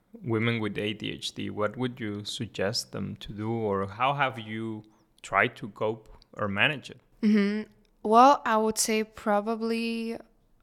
women with adhd what would you suggest them to do or how have you tried to cope or manage it mm-hmm well i would say probably